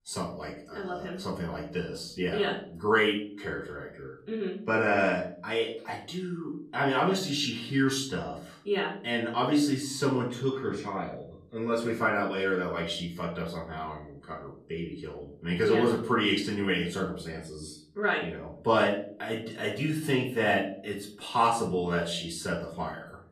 something like uh, i love him something like this yeah, yeah. great character actor mm-hmm. but uh i i do i mean obviously she hears stuff yeah and obviously someone took her child unless we find out later that like she fucked up somehow and got her baby killed i mean because yeah. it was a pretty extenuating circumstances right you know but i i do think that it's possible that she set the fire